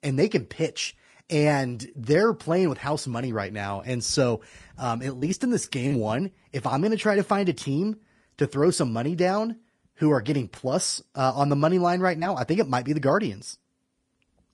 and they can pitch and they're playing with house money right now. And so, um, at least in this game one, if I'm going to try to find a team to throw some money down who are getting plus uh, on the money line right now, I think it might be the Guardians.